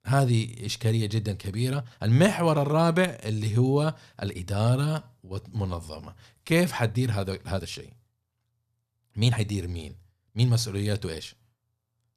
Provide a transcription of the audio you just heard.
هذه إشكالية جدا كبيرة. المحور الرابع اللي هو الإدارة والمنظمة، كيف حتدير هذا هذا الشيء؟ مين حيدير مين؟ مين مسؤولياته ايش؟